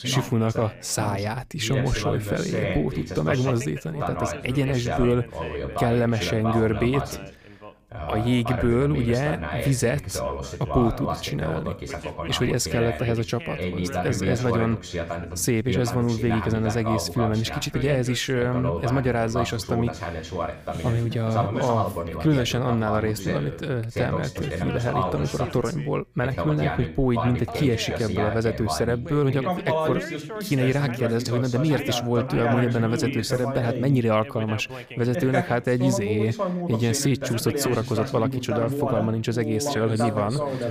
sifunak a száját is a mosoly felé pó tudta megmozdítani, tehát az egyenesből kellemesen görbét, a jégből ugye vizet a pó tud csinálni. És hogy ez kellett ehhez a csapathoz. Tehát ez, ez nagyon szép, és ez vonul végig ezen az egész filmen. És kicsit ugye ez is, ez magyarázza is azt, ami ami ugye a, a, különösen annál a résznél, amit te emeltél ki lehel itt, amikor a toronyból menekülnek, hogy Pó így mint egy kiesik ebből a vezető hogy akkor, ekkor kéne így rákérdezni, hogy na de miért is volt ő amúgy ebben a vezetőszerepben, hát mennyire alkalmas vezetőnek, hát egy izé, egy ilyen szétcsúszott, szórakozott valaki csoda, fogalma nincs az egészről, hogy mi van,